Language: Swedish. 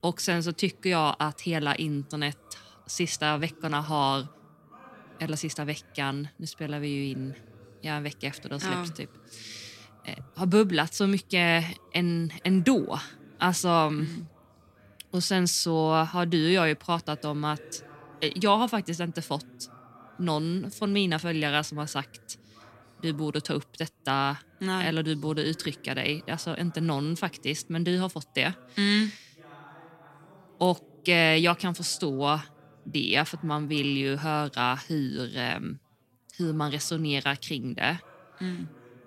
Och Sen så tycker jag att hela internet sista veckorna har, eller sista veckan, nu spelar vi ju in ja, en vecka efter att ja. det släppts, typ. eh, har bubblat så mycket ändå. Alltså, mm. Och Sen så har du och jag ju pratat om att, eh, jag har faktiskt inte fått någon från mina följare som har sagt du borde ta upp detta Nej. eller du borde uttrycka dig. Alltså inte någon faktiskt, men du har fått det. Mm. Och eh, jag kan förstå det, för att man vill ju höra hur, eh, hur man resonerar kring det. Mm.